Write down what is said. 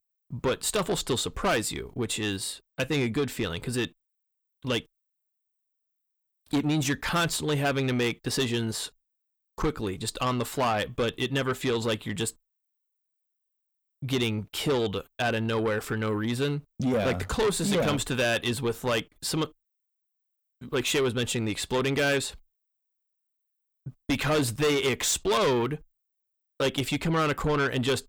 But stuff will still surprise you, which is, I think, a good feeling because it, like it means you're constantly having to make decisions quickly just on the fly but it never feels like you're just getting killed out of nowhere for no reason yeah like the closest yeah. it comes to that is with like some like shay was mentioning the exploding guys because they explode like if you come around a corner and just